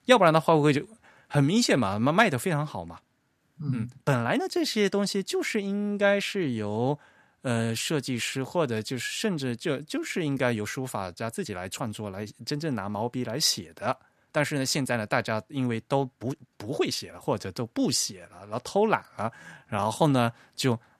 要不然的话会就很明显嘛，卖的非常好嘛。嗯，本来呢，这些东西就是应该是由呃设计师或者就是甚至就就是应该由书法家自己来创作来，来真正拿毛笔来写的。但是呢，现在呢，大家因为都不不会写了，或者都不写了，然后偷懒了，然后呢，就